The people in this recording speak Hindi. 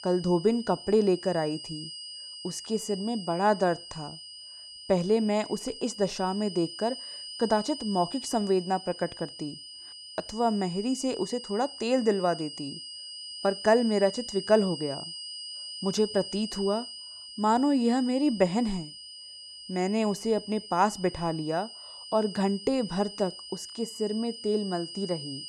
कल धोबिन कपड़े लेकर आई थी उसके सिर में बड़ा दर्द था पहले मैं उसे इस दशा में देखकर कदाचित मौखिक संवेदना प्रकट करती अथवा महरी से उसे थोड़ा तेल दिलवा देती पर कल मेरा चित विकल हो गया मुझे प्रतीत हुआ मानो यह मेरी बहन है मैंने उसे अपने पास बिठा लिया और घंटे भर तक उसके सिर में तेल मलती रही